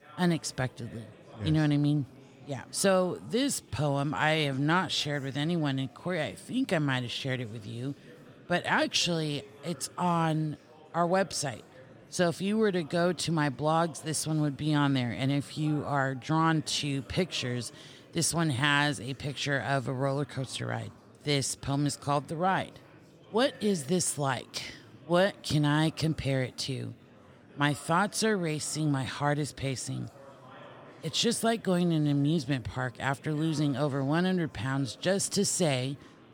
unexpectedly. Yes. You know what I mean? Yeah. So this poem, I have not shared with anyone. And Corey, I think I might have shared it with you, but actually, it's on our website. So if you were to go to my blogs, this one would be on there. And if you are drawn to pictures, this one has a picture of a roller coaster ride. This poem is called The Ride. What is this like? What can I compare it to? My thoughts are racing, my heart is pacing. It's just like going to an amusement park after losing over 100 pounds just to say,